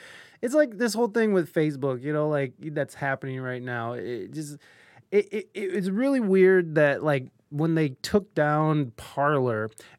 It's like this whole thing with Facebook, you know, like that's happening right now. It just it it is really weird that like when they took down parlor